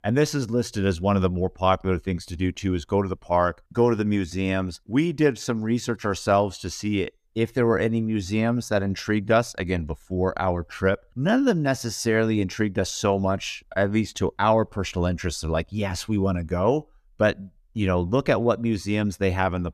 And this is listed as one of the more popular things to do too is go to the park, go to the museums. We did some research ourselves to see it. If there were any museums that intrigued us, again, before our trip, none of them necessarily intrigued us so much, at least to our personal interests, They're like, yes, we want to go. But, you know, look at what museums they have in the